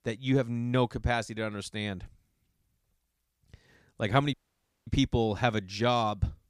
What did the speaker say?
that you have no capacity to understand. Like how many people have a job?